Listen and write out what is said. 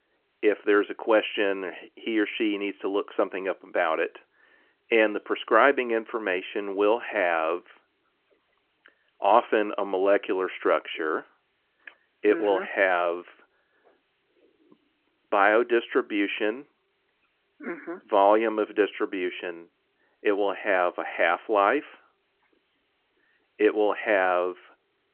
If there's a question, he or she needs to look something up about it. And the prescribing information will have often a molecular structure, it mm-hmm. will have biodistribution, mm-hmm. volume of distribution, it will have a half life, it will have